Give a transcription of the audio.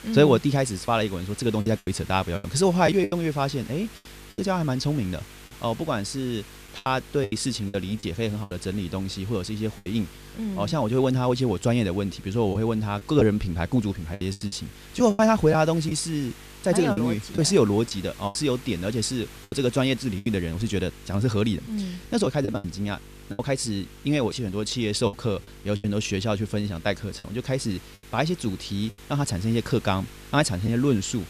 所以，我第一开始发了一个人说这个东西在鬼扯，大家不要用。可是我后来越用越发现，哎、欸，这个家伙还蛮聪明的哦、呃。不管是他对事情的理解，可以很好的整理东西，或者是一些回应。哦、呃，像我就会问他一些我专业的问题，比如说我会问他个人品牌、雇主品牌的一些事情，结果我发现他回答的东西是在这个领域邏輯对是有逻辑的哦、呃，是有点的，而且是我这个专业这领域的人，我是觉得讲的是合理的。嗯，那时候我开始一般很惊讶。那我开始，因为我去很多企业授课，也有去很多学校去分享带课程，我就开始把一些主题让它产生一些课纲，让它产生一些论述